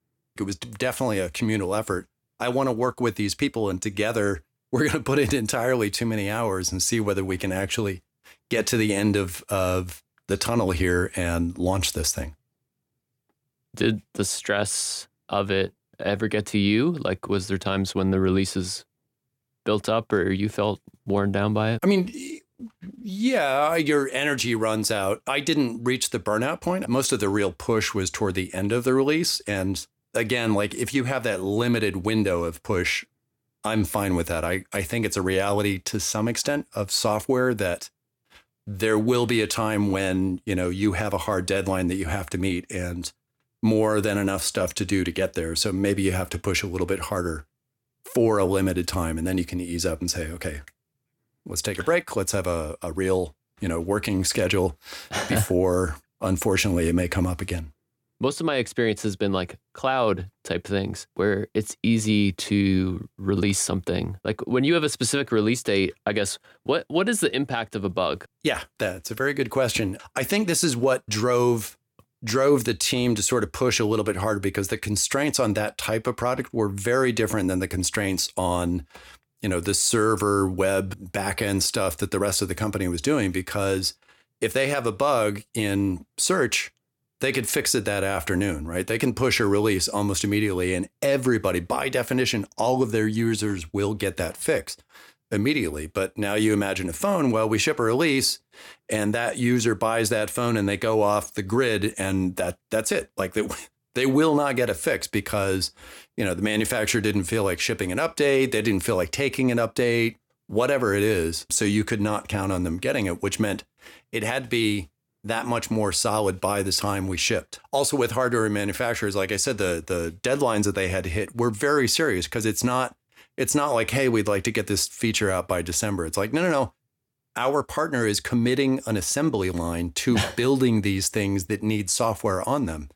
It was definitely a communal effort. I want to work with these people and together. We're going to put in entirely too many hours and see whether we can actually get to the end of, of the tunnel here and launch this thing. Did the stress of it ever get to you? Like, was there times when the releases built up or you felt worn down by it? I mean, yeah, your energy runs out. I didn't reach the burnout point. Most of the real push was toward the end of the release. And again, like, if you have that limited window of push, i'm fine with that I, I think it's a reality to some extent of software that there will be a time when you know you have a hard deadline that you have to meet and more than enough stuff to do to get there so maybe you have to push a little bit harder for a limited time and then you can ease up and say okay let's take a break let's have a, a real you know working schedule before unfortunately it may come up again most of my experience has been like cloud type things where it's easy to release something. Like when you have a specific release date, I guess, what, what is the impact of a bug? Yeah, that's a very good question. I think this is what drove drove the team to sort of push a little bit harder because the constraints on that type of product were very different than the constraints on you know the server, web backend stuff that the rest of the company was doing because if they have a bug in search, they could fix it that afternoon, right? They can push a release almost immediately and everybody, by definition, all of their users will get that fixed immediately. But now you imagine a phone, well, we ship a release and that user buys that phone and they go off the grid and that that's it. Like they, they will not get a fix because, you know, the manufacturer didn't feel like shipping an update. They didn't feel like taking an update, whatever it is. So you could not count on them getting it, which meant it had to be. That much more solid by the time we shipped. Also, with hardware manufacturers, like I said, the the deadlines that they had to hit were very serious because it's not it's not like hey we'd like to get this feature out by December. It's like no no no, our partner is committing an assembly line to building these things that need software on them,